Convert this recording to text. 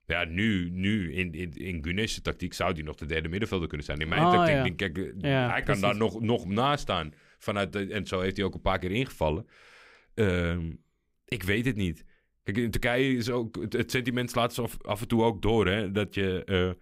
Ja, nu, nu in, in, in Gunese tactiek zou hij nog de derde middenvelder kunnen zijn. In mijn oh, tactiek, ja. kijk, ja, hij kan precies. daar nog, nog naast staan. Vanuit de, en zo heeft hij ook een paar keer ingevallen. Um, ik weet het niet. Kijk, in Turkije slaat het, het sentiment slaat af, af en toe ook door, hè. Dat je uh,